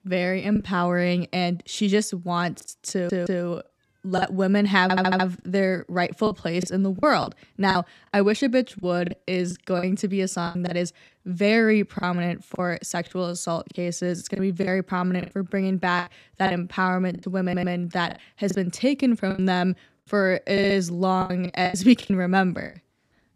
very empowering, and she just wants to let women have their rightful place in the world. Now, I Wish A Bitch Would is going to be a song that is very prominent for sexual assault cases. It's going to be very prominent for bringing back that empowerment to women that has been taken from them for as long as we can remember.